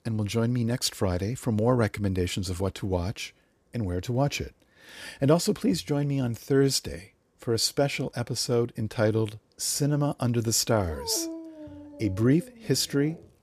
and will join me next Friday for more recommendations of what to watch and where to watch it. And also, please join me on Thursday for a special episode entitled Cinema Under the Stars A Brief History